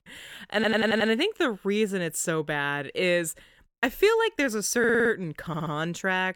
and I think the reason it's so bad is I feel like there's a certain